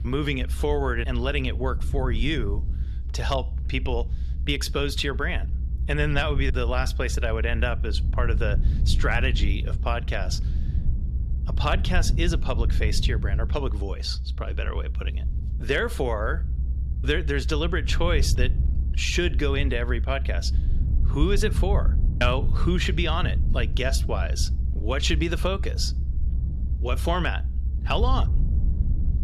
moving it forward and letting it work for you to help people be exposed to your brand. And then that would be the last place that I would end up as part of the strategy of podcasts. A podcast is a public face to your brand or public voice, it's probably a better way of putting it. Therefore, there, there's deliberate choice that should go into every podcast. Who is it for? You know, who should be on it, like guest wise? What should be the focus? What format? How long?